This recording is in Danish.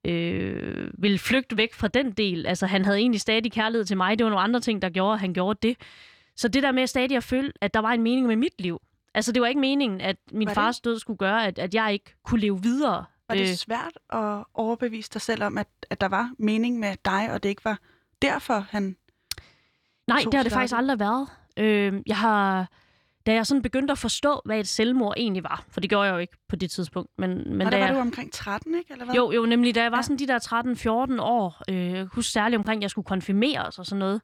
ville flygte væk fra den del. Altså han havde egentlig stadig kærlighed til mig. Det var nogle andre ting, der gjorde, at han gjorde det. Så det der med at jeg stadig at føle, at der var en mening med mit liv. Altså, det var ikke meningen, at min var fars det? død skulle gøre, at, at jeg ikke kunne leve videre. Og det er øh, svært at overbevise dig selv om, at, at der var mening med dig, og det ikke var derfor, han. Nej, det har starten. det faktisk aldrig været. Øh, jeg har da jeg sådan begyndte at forstå, hvad et selvmord egentlig var. For det gjorde jeg jo ikke på det tidspunkt. Men, men der var jeg... du omkring 13, ikke? Eller hvad? Jo, jo, nemlig da jeg var ja. sådan de der 13-14 år, øh, husk særligt omkring, at jeg skulle konfirmeres og sådan noget,